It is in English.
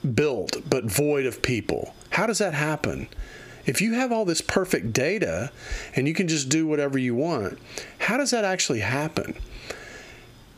built but void of people? How does that happen? If you have all this perfect data and you can just do whatever you want, how does that actually happen?